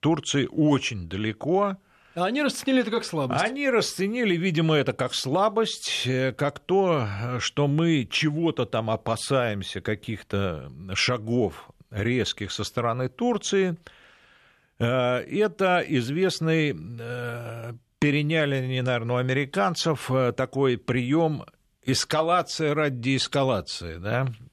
Турции очень далеко. Они расценили это как слабость. Они расценили, видимо, это как слабость, как то, что мы чего-то там опасаемся, каких-то шагов резких со стороны Турции, это известный, переняли, наверное, у американцев, такой прием эскалации ради эскалации, да?